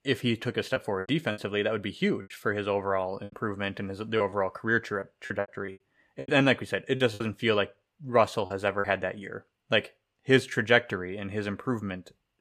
if he took a step forward defensively that would be huge for his overall improvement and his the overall career tra- trajectory it, and like we said it just doesn't feel like russell has ever had that year like his trajectory and his improvement